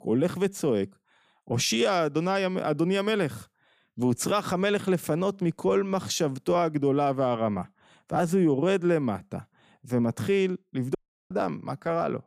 הולך וצועק. הושיע אדוני, אדוני המלך. והוצרח המלך לפנות מכל מחשבתו הגדולה והרמה. ואז הוא יורד למטה, ומתחיל לבדוק האדם מה קרה לו,